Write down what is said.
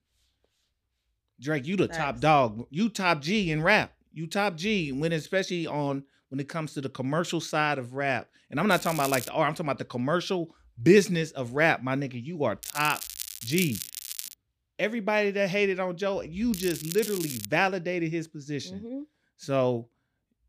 drake you the Thanks. top dog you top g in rap you top g when especially on when it comes to the commercial side of rap and i'm not talking about like the R, i'm talking about the commercial business of rap my nigga you are top Gee, everybody that hated on Joe, you just literally validated his position. Mm-hmm. So